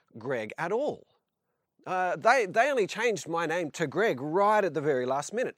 Greg at all. Uh, they, they only changed my name to Greg right at the very last minute.